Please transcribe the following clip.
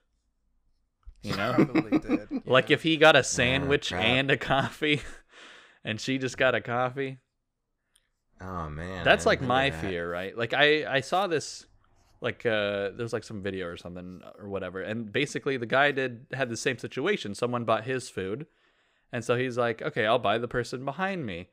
You know, she probably did. Yeah. like if he got a sandwich yeah, and a coffee, and she just got a coffee. Oh man, that's I like my that. fear, right? Like I, I saw this, like uh, there was like some video or something or whatever, and basically the guy did had the same situation. Someone bought his food. And so he's like, okay, I'll buy the person behind me.